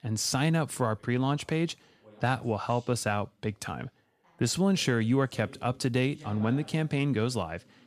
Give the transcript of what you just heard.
and sign up for our pre launch page, that will help us out big time. This will ensure you are kept up to date on when the campaign goes live.